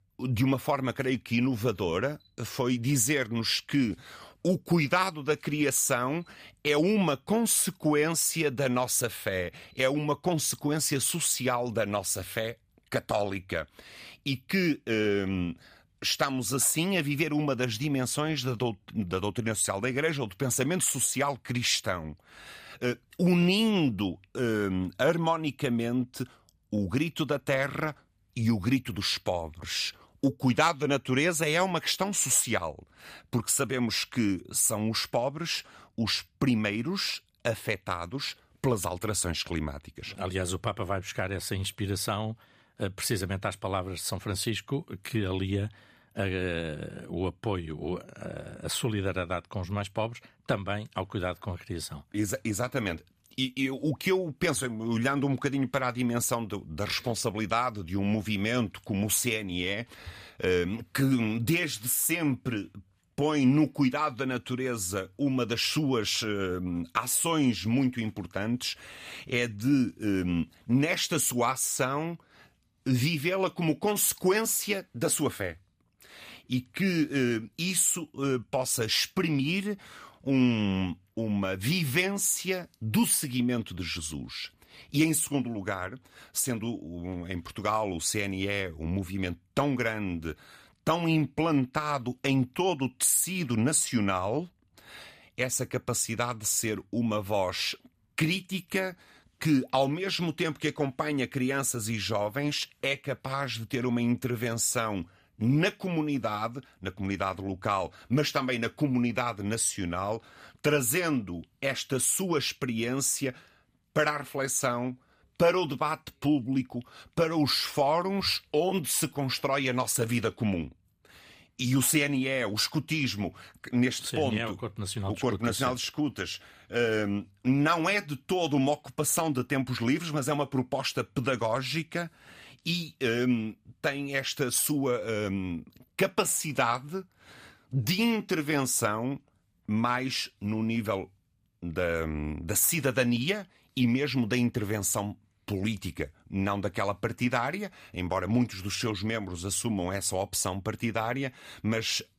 De uma forma, creio que inovadora, foi dizer-nos que o cuidado da criação é uma consequência da nossa fé, é uma consequência social da nossa fé católica. E que eh, estamos assim a viver uma das dimensões da, do, da doutrina social da Igreja ou do pensamento social cristão, eh, unindo eh, harmonicamente o grito da terra e o grito dos pobres. O cuidado da natureza é uma questão social, porque sabemos que são os pobres os primeiros afetados pelas alterações climáticas. Aliás, o Papa vai buscar essa inspiração, precisamente às palavras de São Francisco, que alia a, a, o apoio, a, a solidariedade com os mais pobres, também ao cuidado com a criação. Exa- exatamente. O que eu penso, olhando um bocadinho para a dimensão da responsabilidade de um movimento como o CNE, que desde sempre põe no cuidado da natureza uma das suas ações muito importantes, é de, nesta sua ação, vivê-la como consequência da sua fé. E que isso possa exprimir. Um, uma vivência do seguimento de Jesus. E em segundo lugar, sendo um, em Portugal o CNE é um movimento tão grande, tão implantado em todo o tecido nacional, essa capacidade de ser uma voz crítica que, ao mesmo tempo que acompanha crianças e jovens, é capaz de ter uma intervenção. Na comunidade, na comunidade local, mas também na comunidade nacional, trazendo esta sua experiência para a reflexão, para o debate público, para os fóruns onde se constrói a nossa vida comum. E o CNE, o escutismo, neste o ponto, CNE é o Corpo, nacional de, o Corpo nacional de Escutas não é de todo uma ocupação de tempos livres, mas é uma proposta pedagógica. E um, tem esta sua um, capacidade de intervenção mais no nível da, da cidadania e mesmo da intervenção política. Não daquela partidária, embora muitos dos seus membros assumam essa opção partidária, mas